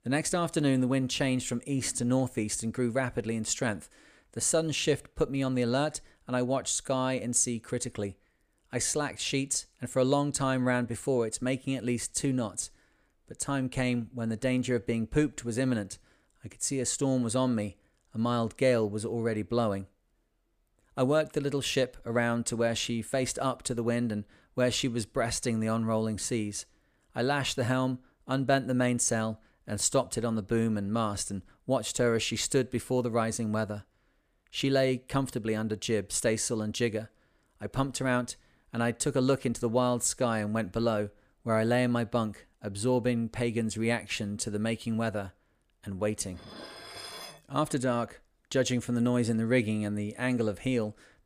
The next afternoon, the wind changed from east to northeast and grew rapidly in strength. The sudden shift put me on the alert. And I watched sky and sea critically. I slacked sheets and for a long time ran before it, making at least two knots. But time came when the danger of being pooped was imminent. I could see a storm was on me, a mild gale was already blowing. I worked the little ship around to where she faced up to the wind and where she was breasting the onrolling seas. I lashed the helm, unbent the mainsail, and stopped it on the boom and mast and watched her as she stood before the rising weather. She lay comfortably under jib, staysail, and jigger. I pumped her out, and I took a look into the wild sky and went below, where I lay in my bunk, absorbing Pagan's reaction to the making weather and waiting. After dark, judging from the noise in the rigging and the angle of heel,